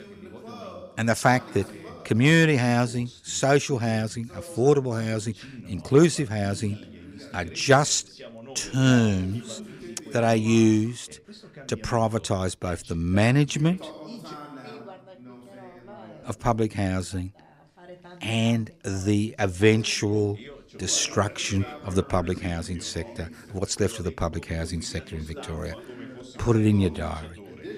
And the fact that community housing, social housing, affordable housing, inclusive housing are just terms that are used to privatise both the management of public housing and the eventual. Destruction of the public housing sector, what's left of the public housing sector in Victoria. Put it in your diary.